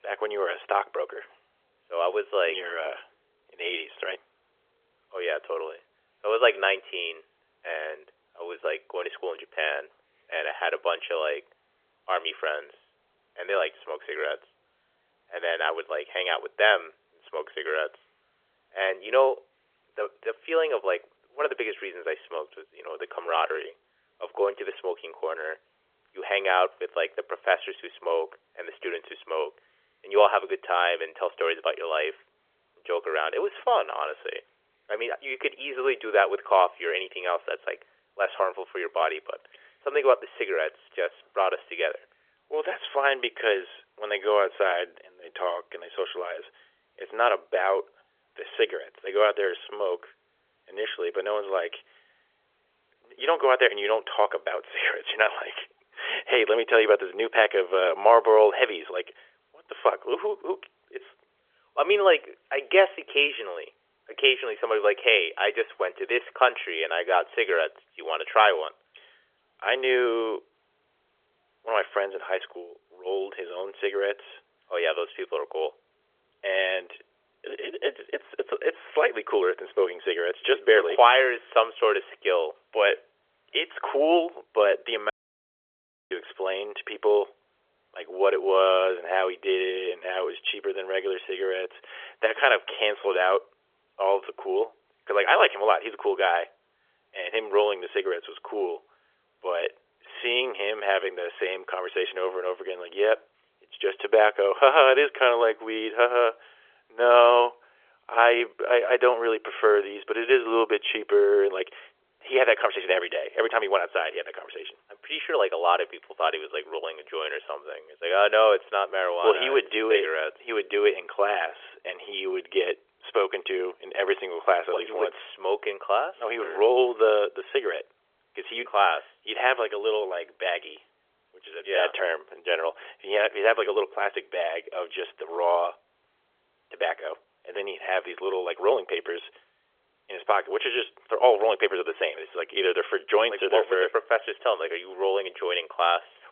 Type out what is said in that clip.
Back when you were a stockbroker. So I was like... In your, uh, in the 80s, right? Oh yeah, totally. So I was like 19, and I was like going to school in Japan. And I had a bunch of like army friends and they like to smoke cigarettes. And then I would like hang out with them and smoke cigarettes. And you know, the the feeling of like one of the biggest reasons I smoked was, you know, the camaraderie of going to the smoking corner. You hang out with like the professors who smoke and the students who smoke. And you all have a good time and tell stories about your life and joke around. It was fun, honestly. I mean, you could easily do that with coffee or anything else that's like less harmful for your body but something about the cigarettes just brought us together well that's fine because when they go outside and they talk and they socialize it's not about the cigarettes they go out there and smoke initially but no one's like you don't go out there and you don't talk about cigarettes you're not like hey let me tell you about this new pack of uh, marlboro heavies like what the fuck who, who, who, it's i mean like i guess occasionally Occasionally, somebody like, "Hey, I just went to this country and I got cigarettes. Do you want to try one?" I knew one of my friends in high school rolled his own cigarettes. Oh yeah, those people are cool. And it, it, it's, it's it's it's slightly cooler than smoking cigarettes, just barely. It requires some sort of skill, but it's cool. But the amount to explain to people like what it was and how he did it and how it was cheaper than regular cigarettes that kind of canceled out all of the cool cuz like i like him a lot he's a cool guy and him rolling the cigarettes was cool but seeing him having the same conversation over and over again like yep it's just tobacco haha it is kind of like weed haha no I, I i don't really prefer these but it is a little bit cheaper and like he had that conversation every day every time he went outside he had that conversation i'm pretty sure like a lot of people thought he was like rolling a joint or something It's like oh no it's not marijuana well he would do cigarettes. it he would do it in class and he would get Spoken to in every single class what, at least he once. Would smoke in class? No, oh, he or? would roll the, the cigarette because he'd class. He'd have like a little like baggy, which is a yeah. bad term in general. And he'd, have, he'd have like a little plastic bag of just the raw tobacco, and then he'd have these little like rolling papers in his pocket, which are just they're all rolling papers are the same. It's like either they're for joints like or what they're would for. The professors tell him like, "Are you rolling a joint in class?"